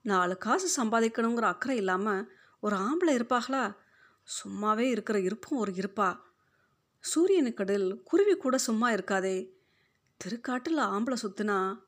நாலு காசு சம்பாதிக்கணுங்கிற அக்கறை இல்லாமல் ஒரு ஆம்பளை இருப்பார்களா சும்மாவே இருக்கிற இருப்பும் ஒரு இருப்பா சூரியனுக்கடில் குருவி கூட சும்மா இருக்காதே திருக்காட்டில் ஆம்பளை சுற்றுனா